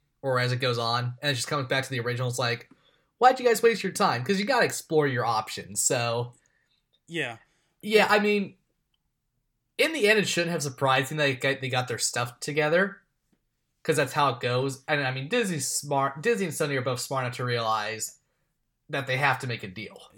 or as it goes on. And it's just coming back to the original. It's like, why'd you guys waste your time? Because you got to explore your options. So, yeah. Yeah, I mean, in the end, it shouldn't have surprised me that they got, they got their stuff together because that's how it goes. And I mean, Disney's smart, Disney and Sonny are both smart enough to realize that they have to make a deal